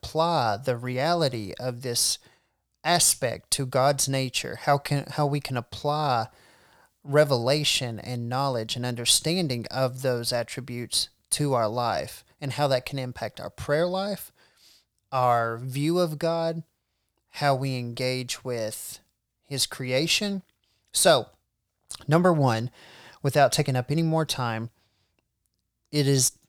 the reality of this aspect to God's nature. How can how we can apply? revelation and knowledge and understanding of those attributes to our life and how that can impact our prayer life, our view of God, how we engage with his creation. So number one, without taking up any more time, it is